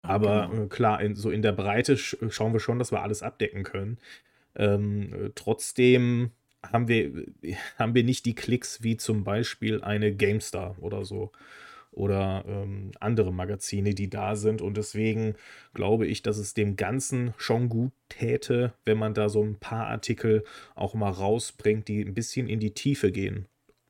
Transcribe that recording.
Aber äh, klar, in, so in der Breite sch- schauen wir schon, dass wir alles abdecken können. Ähm, trotzdem haben wir, haben wir nicht die Klicks wie zum Beispiel eine GameStar oder so. Oder ähm, andere Magazine, die da sind. Und deswegen glaube ich, dass es dem Ganzen schon gut täte, wenn man da so ein paar Artikel auch mal rausbringt, die ein bisschen in die Tiefe gehen.